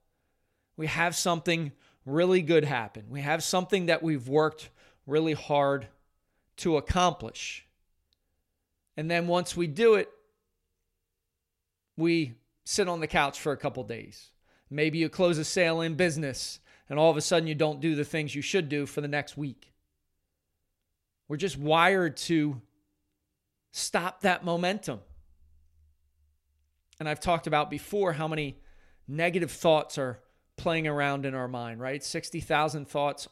we have something really good happen we have something that we've worked really hard to accomplish and then once we do it we sit on the couch for a couple of days maybe you close a sale in business and all of a sudden you don't do the things you should do for the next week we're just wired to stop that momentum and I've talked about before how many negative thoughts are playing around in our mind, right? 60,000 thoughts